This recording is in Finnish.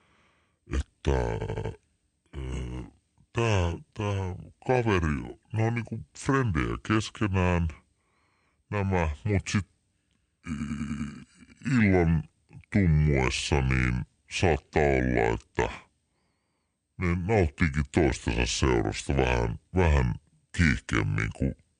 tämä että, e, kaveri ne no, on niinku frendejä keskenään nämä mutta sitten illan tummuessa niin saattaa olla, että ne nauttiikin toistensa seurasta vähän, vähän kiihkeämmin kuin